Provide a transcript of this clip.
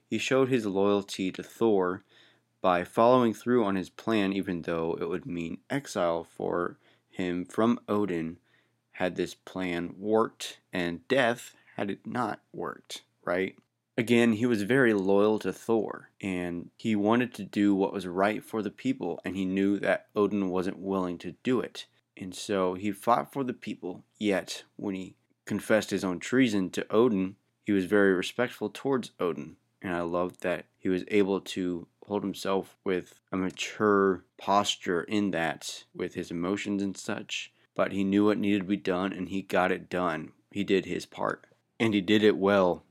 He showed his loyalty to Thor by following through on his plan, even though it would mean exile for him from Odin had this plan worked, and death had it not worked, right? Again, he was very loyal to Thor and he wanted to do what was right for the people, and he knew that Odin wasn't willing to do it. And so he fought for the people. yet when he confessed his own treason to Odin, he was very respectful towards Odin and I loved that he was able to hold himself with a mature posture in that with his emotions and such. But he knew what needed to be done and he got it done. He did his part, and he did it well.